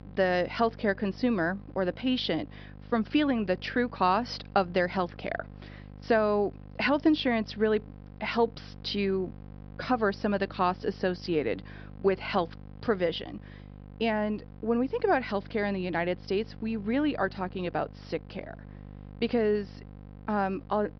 the healthcare consumer or the patient from feeling the true cost of their healthcare. So, health insurance really helps to cover some of the costs associated with health provision. And when we think about healthcare in the United States, we really are talking about sick care because um,